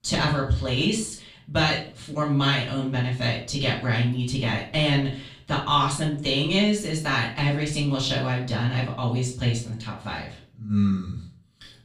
to ever place, but for my own benefit to get where I need to get. And the awesome thing is, is that every single show I've done, I've always placed in the top five. Mm.